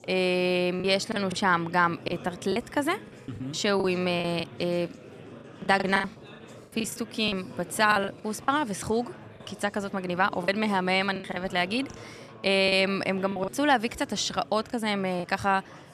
יש לנו שם גם uh, טרטלט כזה, שהוא עם uh, uh, דגנה, פיסטוקים, בצל, כוסברה וסחוג, הקיצה כזאת מגניבה, עובד מהמם, אני חייבת להגיד. הם, הם גם רצו להביא קצת השראות כזה, הם ככה,